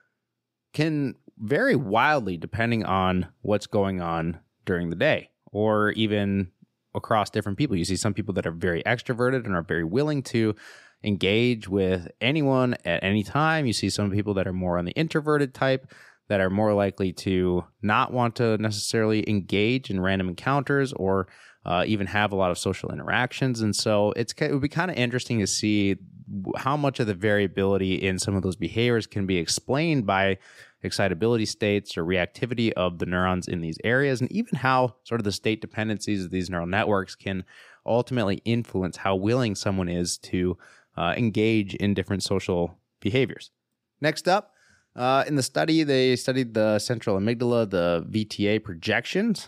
can vary wildly, depending on what's going on. During the day, or even across different people, you see some people that are very extroverted and are very willing to engage with anyone at any time. You see some people that are more on the introverted type, that are more likely to not want to necessarily engage in random encounters or uh, even have a lot of social interactions. And so, it's it would be kind of interesting to see how much of the variability in some of those behaviors can be explained by. Excitability states or reactivity of the neurons in these areas, and even how sort of the state dependencies of these neural networks can ultimately influence how willing someone is to uh, engage in different social behaviors. Next up, uh, in the study, they studied the central amygdala, the VTA projections.